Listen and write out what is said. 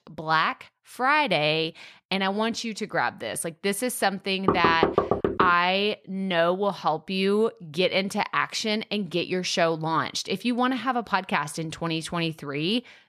black friday and i want you to grab this like this is something that I know will help you get into action and get your show launched. If you want to have a podcast in